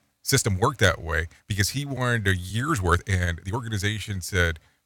system work that way because he wanted a year's worth. And the organization said,